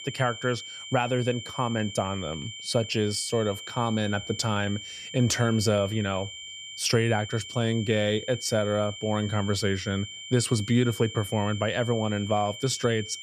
the characters rather than comment on them, such as sort of common at the time in terms of, you know, straight actors playing gay, etc. Boring conversation. This was beautifully performed by everyone involved, the straights,